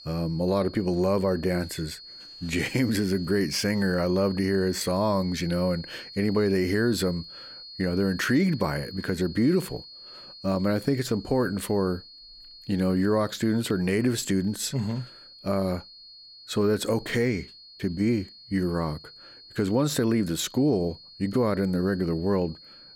Um, a lot of people love our dances. james is a great singer. i love to hear his songs, you know, and anybody that hears them, you know, they're intrigued by it because they're beautiful. Um, and i think it's important for, you know, Urock students or native students. Mm-hmm. Uh, so that's okay. To be your rock, because once they leave the school, you go out in the regular world.